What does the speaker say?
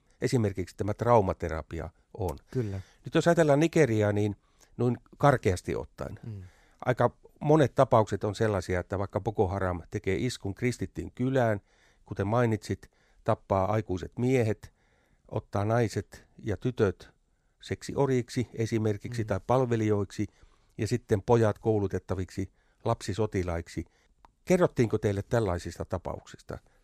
esimerkiksi tämä traumaterapia on. Kyllä. Nyt jos ajatellaan Nigeriaa, niin noin karkeasti ottaen. Mm. Aika Monet tapaukset on sellaisia, että vaikka Boko Haram tekee iskun kristittyyn kylään, kuten mainitsit, tappaa aikuiset miehet, ottaa naiset ja tytöt seksi oriksi esimerkiksi mm-hmm. tai palvelijoiksi ja sitten pojat koulutettaviksi lapsisotilaiksi. Kerrottiinko teille tällaisista tapauksista?